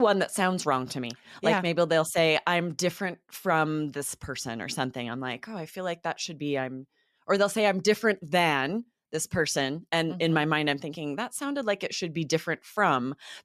one that sounds wrong to me. Like yeah. maybe they'll say I'm different from this person or something. I'm like, oh, I feel like that should be I'm, or they'll say I'm different than this person. And mm-hmm. in my mind, I'm thinking that sounded like it should be different from.